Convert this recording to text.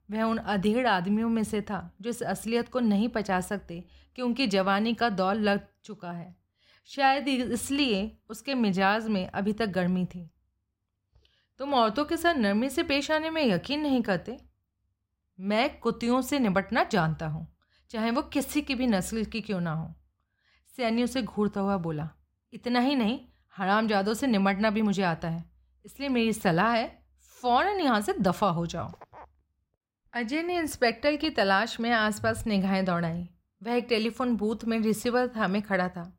वह उन अधेड़ आदमियों में से था जो इस असलियत को नहीं पचा सकते क्योंकि जवानी का दौर लग चुका है शायद इसलिए उसके मिजाज में अभी तक गर्मी थी तुम औरतों के साथ नरमी से पेश आने में यकीन नहीं करते मैं कुतियों से निबटना जानता हूं चाहे वो किसी की भी नस्ल की क्यों ना हो सैनी उसे घूरता हुआ बोला इतना ही नहीं हराम जादों से निबटना भी मुझे आता है इसलिए मेरी सलाह है फौरन यहां से दफा हो जाओ अजय ने इंस्पेक्टर की तलाश में आसपास निगाहें दौड़ाई वह एक टेलीफोन बूथ में रिसीवर हमें खड़ा था